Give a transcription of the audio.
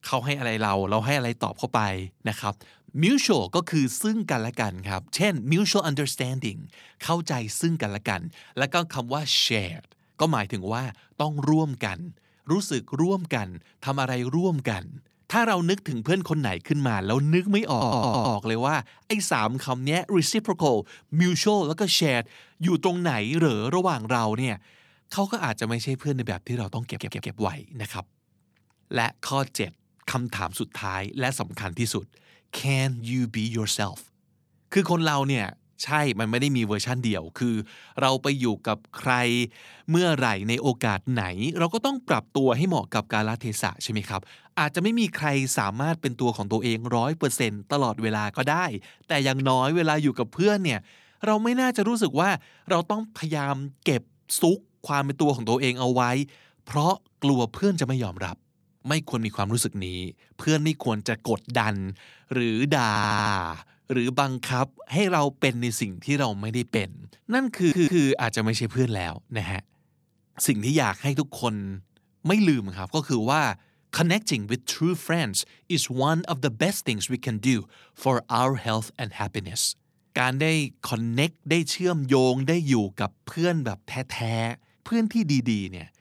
ขาให้อะไรเราเราให้อะไรตอบเข้าไปนะครับ mutual, mutual ก็คือซึ่งกันและกันครับเช่น mutual understanding เข้าใจซึ่งกันและกันแล้วก็คําว่า shared ก็หมายถึงว่าต้องร่วมกันรู้สึกร่วมกันทำอะไรร่วมกันถ้าเรานึกถึงเพื่อนคนไหนขึ้นมาแล้วนึกไม่ออกเลยว่าไอ้สามคำนี้ reciprocal mutual แล้วก็ shared อยู่ตรงไหนหรือระหว่างเราเนี่ยเขาก็อาจจะไม่ใช่เพื่อนในแบบที่เราต้องเก็บไว้นะครับและข้อ7คําคำถามสุดท้ายและสำคัญที่สุด can you be yourself คือคนเราเนี่ยใช่มันไม่ได้มีเวอร์ชั่นเดียวคือเราไปอยู่กับใครเมื่อไหร่ในโอกาสไหนเราก็ต้องปรับตัวให้เหมาะกับการลาเทศะใช่ไหมครับอาจจะไม่มีใครสามารถเป็นตัวของตัวเองร้อยเปอซตลอดเวลาก็ได้แต่อย่างน้อยเวลาอยู่กับเพื่อนเนี่ยเราไม่น่าจะรู้สึกว่าเราต้องพยายามเก็บซุกความเป็นตัวของตัวเองเอาไว้เพราะกลัวเพื่อนจะไม่ยอมรับไม่ควรมีความรู้สึกนี้เพื่อนไม่ควรจะกดดันหรือด่าหรือบังคับให้เราเป็นในสิ่งที่เราไม่ได้เป็นนั่นคืออาจจะไม่ใช่เพื่อนแล้วนะฮะสิ่งที่อยากให้ทุกคนไม่ลืมครับก็คือว่า connecting with true friends is one of the best things we can do for our health and happiness การได้ connect ได้เชื่อมโยงได้อยู่กับเพื่อนแบบแท้ๆเพื่อนที่ดีดเนี่ย